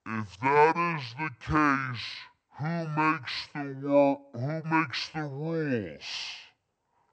If that is the case, who makes the wor- who makes the rules